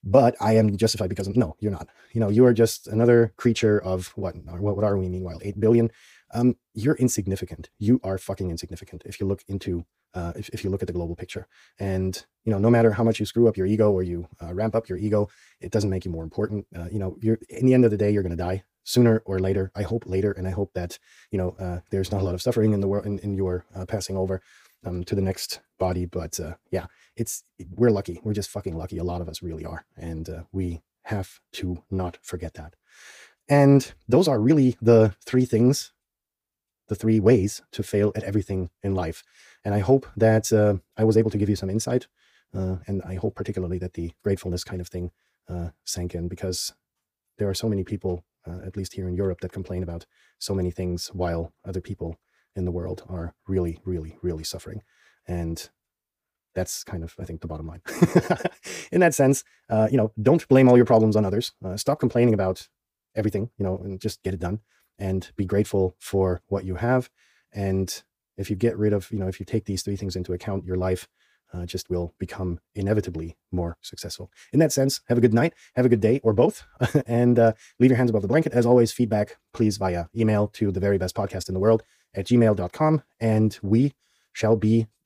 but i am justified because I'm... no you're not you know you are just another creature of what what are we meanwhile 8 billion um you're insignificant you are fucking insignificant if you look into uh if if you look at the global picture and you know no matter how much you screw up your ego or you uh, ramp up your ego it doesn't make you more important uh, you know you're in the end of the day you're going to die sooner or later i hope later and i hope that you know uh, there's not a lot of suffering in the world in, in your uh, passing over um, to the next body but uh, yeah it's we're lucky we're just fucking lucky a lot of us really are and uh, we have to not forget that. And those are really the three things, the three ways to fail at everything in life. And I hope that uh, I was able to give you some insight. Uh, and I hope, particularly, that the gratefulness kind of thing uh, sank in because there are so many people, uh, at least here in Europe, that complain about. So many things while other people in the world are really, really, really suffering. And that's kind of, I think, the bottom line. in that sense, uh, you know, don't blame all your problems on others. Uh, stop complaining about everything, you know, and just get it done and be grateful for what you have. And if you get rid of, you know, if you take these three things into account, your life uh, just will become inevitably more successful. In that sense, have a good night, have a good day, or both, and uh, leave your hands above the blanket. As always, feedback, please via email to the very best podcast in the world at gmail.com. And we shall be